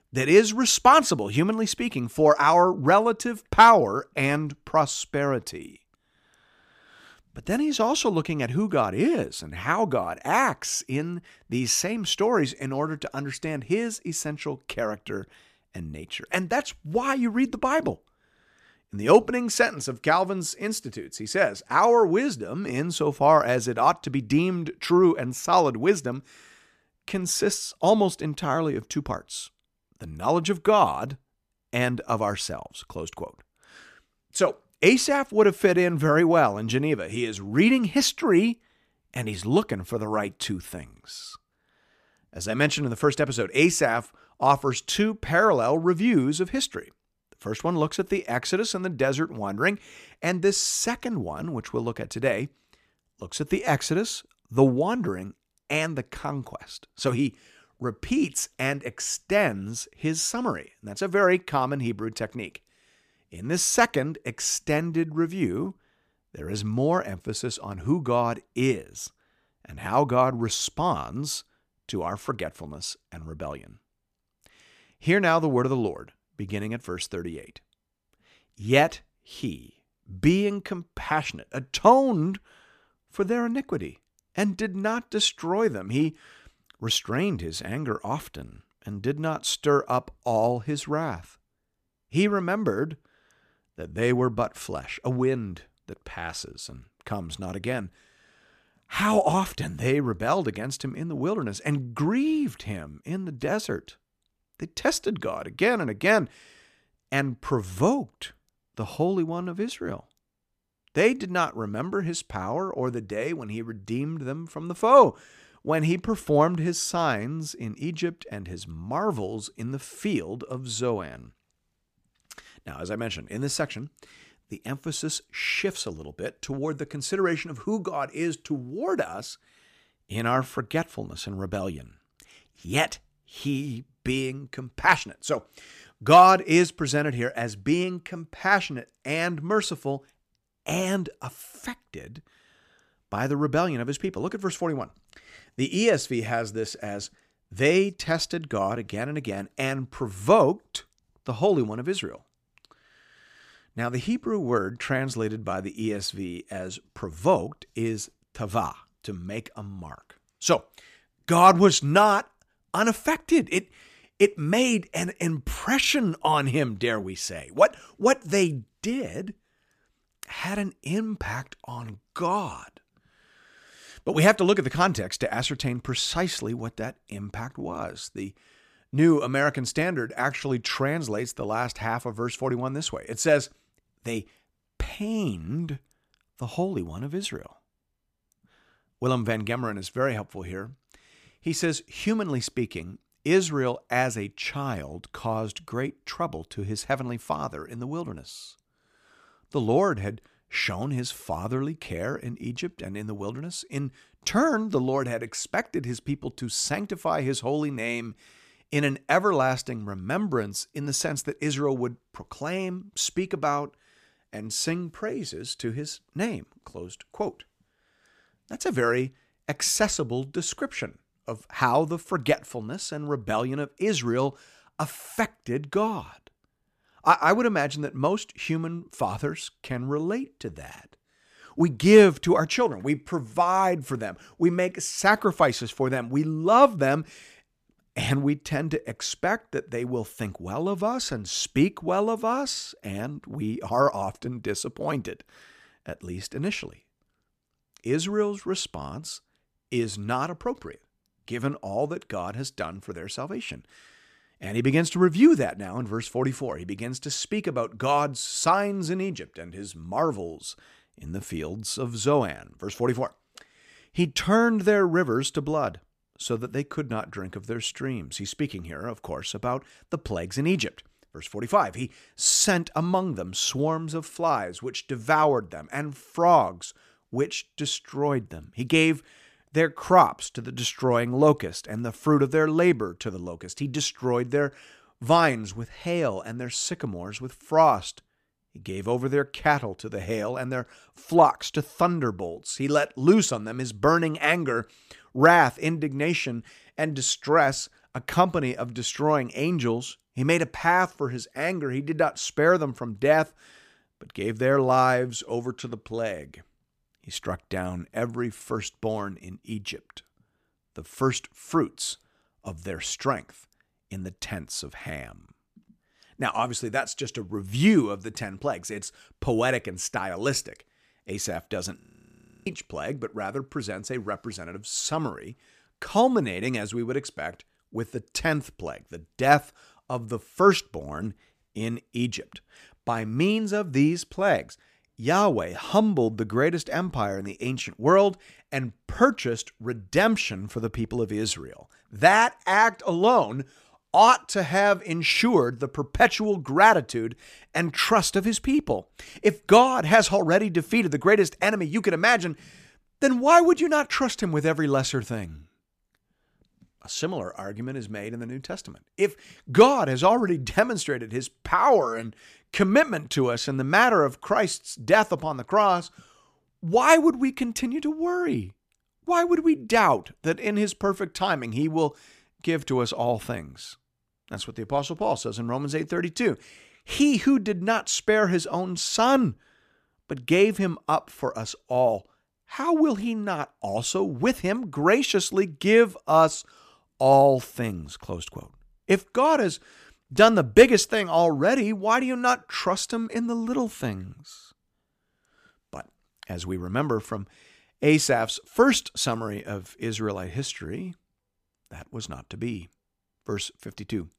that is responsible, humanly speaking, for our relative power and prosperity. But then he's also looking at who God is and how God acts in these same stories in order to understand his essential character and nature. And that's why you read the Bible. In the opening sentence of Calvin's Institutes, he says, Our wisdom, insofar as it ought to be deemed true and solid wisdom, consists almost entirely of two parts the knowledge of God and of ourselves. Closed quote. So, Asaph would have fit in very well in Geneva. He is reading history and he's looking for the right two things. As I mentioned in the first episode, Asaph offers two parallel reviews of history. The first one looks at the Exodus and the desert wandering, and this second one, which we'll look at today, looks at the Exodus, the wandering, and the conquest. So he repeats and extends his summary. That's a very common Hebrew technique. In this second extended review, there is more emphasis on who God is and how God responds to our forgetfulness and rebellion. Hear now the word of the Lord, beginning at verse 38. Yet he, being compassionate, atoned for their iniquity and did not destroy them. He restrained his anger often and did not stir up all his wrath. He remembered that they were but flesh, a wind that passes and comes not again. How often they rebelled against him in the wilderness and grieved him in the desert. They tested God again and again and provoked the Holy One of Israel. They did not remember his power or the day when he redeemed them from the foe, when he performed his signs in Egypt and his marvels in the field of Zoan. Now, as I mentioned in this section, the emphasis shifts a little bit toward the consideration of who God is toward us in our forgetfulness and rebellion, yet He being compassionate. So God is presented here as being compassionate and merciful and affected by the rebellion of His people. Look at verse 41. The ESV has this as they tested God again and again and provoked the Holy One of Israel. Now, the Hebrew word translated by the ESV as provoked is tava, to make a mark. So, God was not unaffected. It, it made an impression on him, dare we say. What, what they did had an impact on God. But we have to look at the context to ascertain precisely what that impact was. The New American Standard actually translates the last half of verse 41 this way. It says, they pained the holy one of israel. willem van gemeren is very helpful here he says humanly speaking israel as a child caused great trouble to his heavenly father in the wilderness the lord had shown his fatherly care in egypt and in the wilderness in turn the lord had expected his people to sanctify his holy name in an everlasting remembrance in the sense that israel would proclaim speak about. And sing praises to his name. Closed quote. That's a very accessible description of how the forgetfulness and rebellion of Israel affected God. I would imagine that most human fathers can relate to that. We give to our children, we provide for them, we make sacrifices for them, we love them. And we tend to expect that they will think well of us and speak well of us, and we are often disappointed, at least initially. Israel's response is not appropriate, given all that God has done for their salvation. And he begins to review that now in verse 44. He begins to speak about God's signs in Egypt and his marvels in the fields of Zoan. Verse 44 He turned their rivers to blood. So that they could not drink of their streams. He's speaking here, of course, about the plagues in Egypt. Verse 45 He sent among them swarms of flies which devoured them, and frogs which destroyed them. He gave their crops to the destroying locust, and the fruit of their labor to the locust. He destroyed their vines with hail, and their sycamores with frost. He gave over their cattle to the hail and their flocks to thunderbolts he let loose on them his burning anger wrath indignation and distress a company of destroying angels he made a path for his anger he did not spare them from death but gave their lives over to the plague he struck down every firstborn in egypt the first fruits of their strength in the tents of ham now, obviously, that's just a review of the 10 plagues. It's poetic and stylistic. Asaph doesn't each plague, but rather presents a representative summary, culminating, as we would expect, with the 10th plague, the death of the firstborn in Egypt. By means of these plagues, Yahweh humbled the greatest empire in the ancient world and purchased redemption for the people of Israel. That act alone. Ought to have ensured the perpetual gratitude and trust of his people. If God has already defeated the greatest enemy you could imagine, then why would you not trust him with every lesser thing? A similar argument is made in the New Testament. If God has already demonstrated his power and commitment to us in the matter of Christ's death upon the cross, why would we continue to worry? Why would we doubt that in his perfect timing he will? Give to us all things. That's what the Apostle Paul says in Romans 8:32. He who did not spare his own son, but gave him up for us all, how will he not also with him graciously give us all things? Close quote. If God has done the biggest thing already, why do you not trust him in the little things? But as we remember from Asaph's first summary of Israelite history. That was not to be. Verse 52